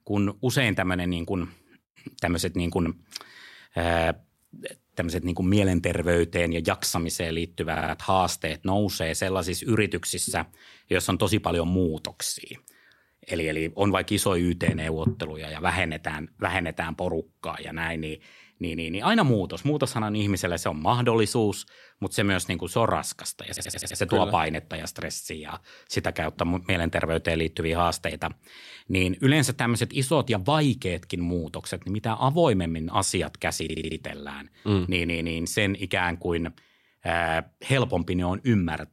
kun usein tämmöiset niin kuin, tämmöiset niin kuin mielenterveyteen ja jaksamiseen liittyvät haasteet nousee sellaisissa yrityksissä, joissa on tosi paljon muutoksia. Eli, eli on vaikka isoja YT-neuvotteluja ja vähennetään, vähennetään porukkaa ja näin, niin niin, niin, niin aina muutos. Muutoshan on ihmiselle, se on mahdollisuus, mutta se myös niin kuin se on raskasta ja se Kyllä. tuo painetta ja stressiä ja sitä käyttää mielenterveyteen liittyviä haasteita. Niin yleensä tämmöiset isot ja vaikeatkin muutokset, niin mitä avoimemmin asiat käsitellään, mm. niin, niin, niin sen ikään kuin ää, helpompi ne on